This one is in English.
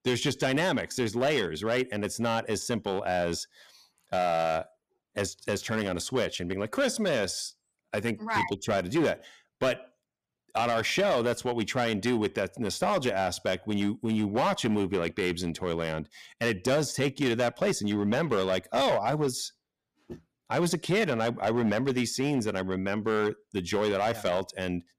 there's just dynamics there's layers right and it's not as simple as uh as as turning on a switch and being like christmas i think right. people try to do that but on our show, that's what we try and do with that nostalgia aspect. When you when you watch a movie like Babes in Toyland, and it does take you to that place, and you remember, like, oh, I was, I was a kid, and I, I remember these scenes, and I remember the joy that yeah. I felt and